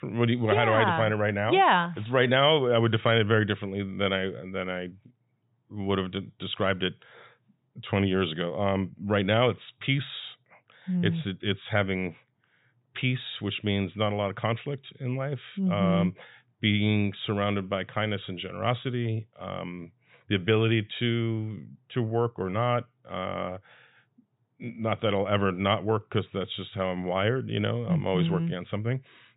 How do I define it right now? Yeah, it's right now. I would define it very differently than I than I would have described it. Twenty years ago. Um, right now, it's peace. Mm. It's it's having peace, which means not a lot of conflict in life. Mm-hmm. Um, being surrounded by kindness and generosity. Um, the ability to to work or not. Uh, not that I'll ever not work because that's just how I'm wired. You know, I'm always mm-hmm. working on something.